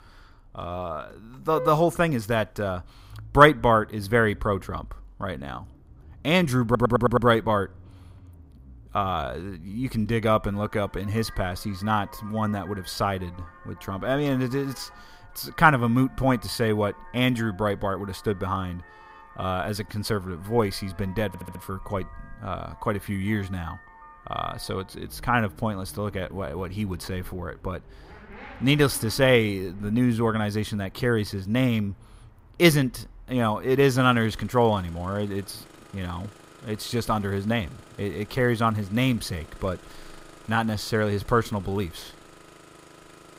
the, the whole thing is that uh, Breitbart is very pro-Trump right now. Andrew Breitbart uh, you can dig up and look up in his past. he's not one that would have sided with Trump. I mean' it, it's, it's kind of a moot point to say what Andrew Breitbart would have stood behind uh, as a conservative voice. He's been dead for quite uh, quite a few years now. Uh, so it's it's kind of pointless to look at what what he would say for it, but needless to say, the news organization that carries his name isn't you know it isn't under his control anymore. It, it's you know it's just under his name. It, it carries on his namesake, but not necessarily his personal beliefs.